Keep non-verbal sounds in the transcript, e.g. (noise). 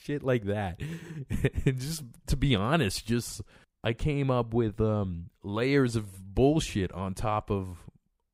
like that. (laughs) and Just to be honest, just I came up with um, layers of bullshit on top of.